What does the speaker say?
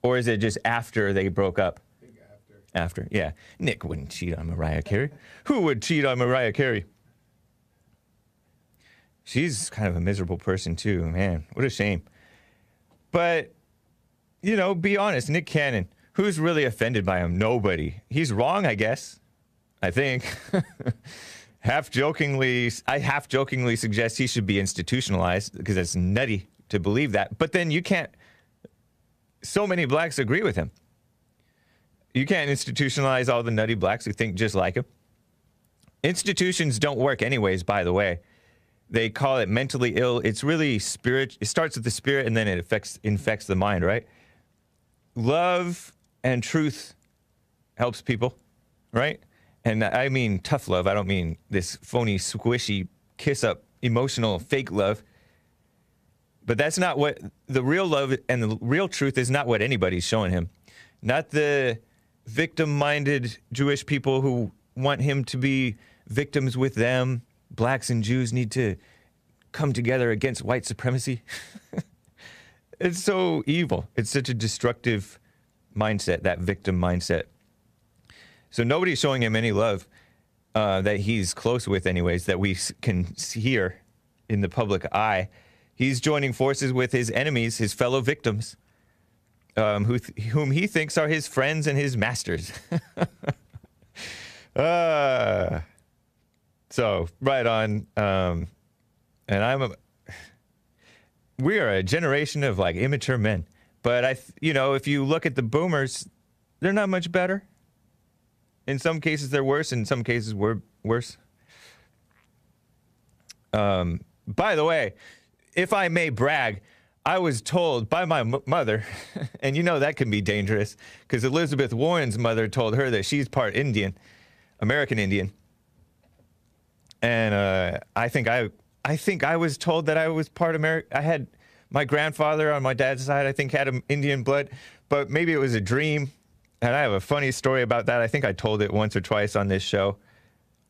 Or is it just after they broke up I think after. after yeah Nick wouldn't cheat on Mariah Carey who would cheat on Mariah Carey She's kind of a miserable person too man what a shame but you know be honest Nick Cannon who's really offended by him nobody he's wrong I guess I think half jokingly I half jokingly suggest he should be institutionalized because it's nutty to believe that but then you can't so many blacks agree with him. You can't institutionalize all the nutty blacks who think just like him. Institutions don't work anyways, by the way. They call it mentally ill. It's really spirit it starts with the spirit and then it affects infects the mind, right? Love and truth helps people, right? And I mean tough love. I don't mean this phony, squishy kiss up emotional, fake love. But that's not what the real love and the real truth is not what anybody's showing him. Not the victim minded Jewish people who want him to be victims with them. Blacks and Jews need to come together against white supremacy. it's so evil. It's such a destructive mindset, that victim mindset. So nobody's showing him any love uh, that he's close with, anyways, that we can hear in the public eye. He's joining forces with his enemies, his fellow victims, um, who th- whom he thinks are his friends and his masters. uh, so, right on. Um, and I'm a. We are a generation of like immature men. But I, th- you know, if you look at the boomers, they're not much better. In some cases, they're worse. In some cases, we're worse. Um, by the way, if I may brag, I was told by my m- mother, and you know that can be dangerous, because Elizabeth Warren's mother told her that she's part Indian, American Indian. And uh, I think I, I think I was told that I was part American. I had my grandfather on my dad's side. I think had him Indian blood, but maybe it was a dream. And I have a funny story about that. I think I told it once or twice on this show.